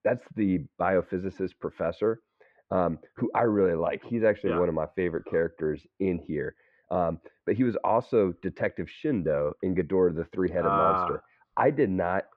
That's the biophysicist professor um, who I really like. He's actually yeah. one of my favorite characters in here. Um, but he was also Detective Shindo in Ghidorah the three-headed uh, monster. I did not